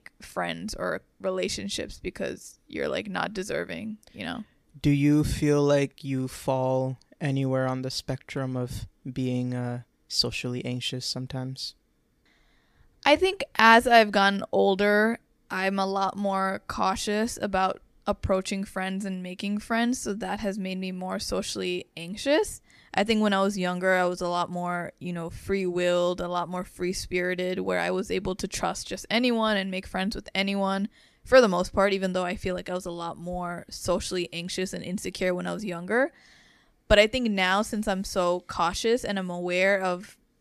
friends or relationships because you're like not deserving, you know. Do you feel like you fall anywhere on the spectrum of being uh, socially anxious sometimes? I think as I've gotten older, I'm a lot more cautious about approaching friends and making friends. So that has made me more socially anxious. I think when I was younger, I was a lot more, you know, free willed, a lot more free spirited, where I was able to trust just anyone and make friends with anyone for the most part even though i feel like i was a lot more socially anxious and insecure when i was younger but i think now since i'm so cautious and i'm aware of